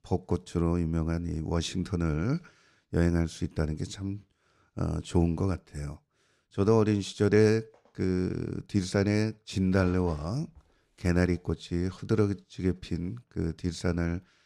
벚꽃으로 유명한 이 워싱턴을 여행할 수 있다는 게참 어, 좋은 것 같아요. 저도 어린 시절에 그~ 뒷산의 진달래와 개나리꽃이 흐드러지게 핀그 뒷산을